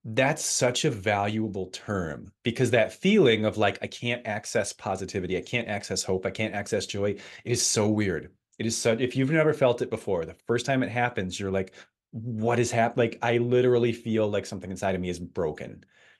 that's such a valuable term because that feeling of like I can't access positivity, I can't access hope, I can't access joy it is so weird. It is such so, if you've never felt it before, the first time it happens, you're like, what is happening? Like, I literally feel like something inside of me is broken.